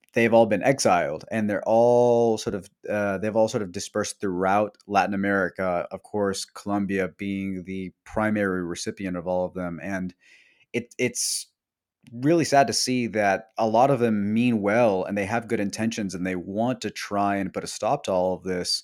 they've all been exiled, and they're all sort of uh, they've all sort of dispersed throughout Latin America. Of course, Colombia being the primary recipient of all of them, and it it's. Really sad to see that a lot of them mean well and they have good intentions and they want to try and put a stop to all of this.